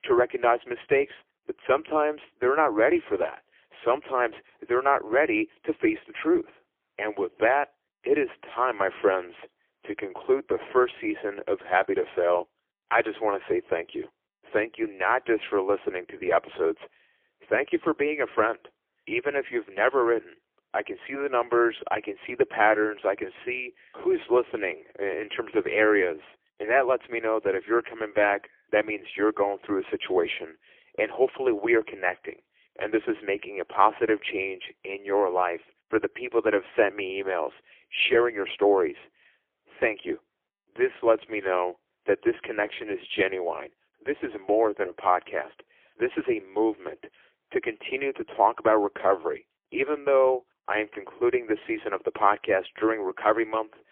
to recognize mistakes, but sometimes they're not ready for that. Sometimes they're not ready to face the truth. And with that, it is time, my friends, to conclude the first season of Happy to Fail. I just want to say thank you. Thank you not just for listening to the episodes, thank you for being a friend. Even if you've never written, I can see the numbers, I can see the patterns, I can see who's listening in terms of areas. And that lets me know that if you're coming back, that means you're going through a situation. And hopefully, we are connecting and this is making a positive change in your life for the people that have sent me emails sharing your stories thank you this lets me know that this connection is genuine this is more than a podcast this is a movement to continue to talk about recovery even though i am concluding the season of the podcast during recovery month